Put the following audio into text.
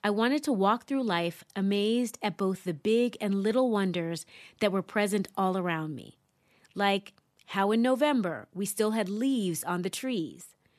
I wanted to walk through life amazed at both the big and little wonders that were present all around me, like how in November we still had leaves on the trees,